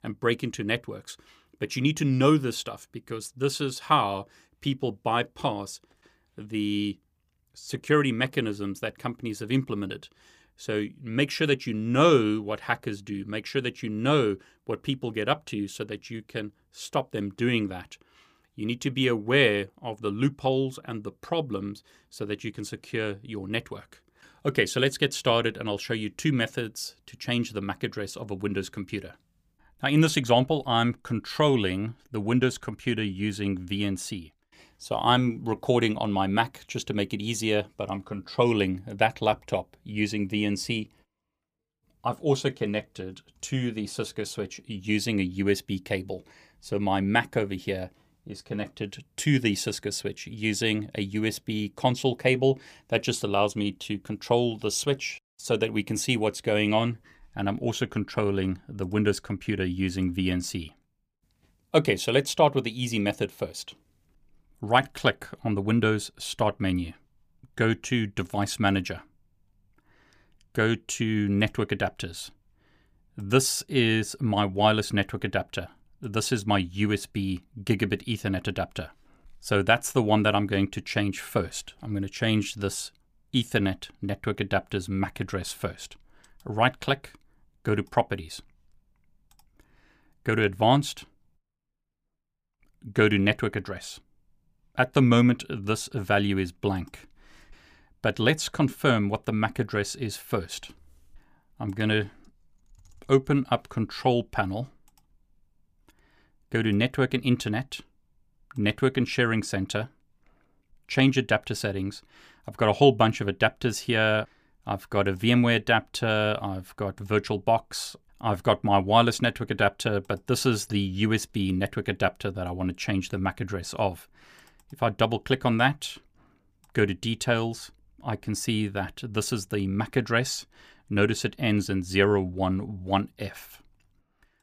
and break into networks. but you need to know this stuff because this is how people bypass the security mechanisms that companies have implemented. So, make sure that you know what hackers do. Make sure that you know what people get up to so that you can stop them doing that. You need to be aware of the loopholes and the problems so that you can secure your network. Okay, so let's get started, and I'll show you two methods to change the MAC address of a Windows computer. Now, in this example, I'm controlling the Windows computer using VNC. So, I'm recording on my Mac just to make it easier, but I'm controlling that laptop using VNC. I've also connected to the Cisco switch using a USB cable. So, my Mac over here is connected to the Cisco switch using a USB console cable. That just allows me to control the switch so that we can see what's going on. And I'm also controlling the Windows computer using VNC. Okay, so let's start with the easy method first. Right click on the Windows Start menu. Go to Device Manager. Go to Network Adapters. This is my wireless network adapter. This is my USB gigabit Ethernet adapter. So that's the one that I'm going to change first. I'm going to change this Ethernet network adapter's MAC address first. Right click, go to Properties. Go to Advanced. Go to Network Address at the moment this value is blank but let's confirm what the mac address is first i'm going to open up control panel go to network and internet network and sharing center change adapter settings i've got a whole bunch of adapters here i've got a vmware adapter i've got virtualbox i've got my wireless network adapter but this is the usb network adapter that i want to change the mac address of if I double click on that, go to details, I can see that this is the MAC address. Notice it ends in 011F.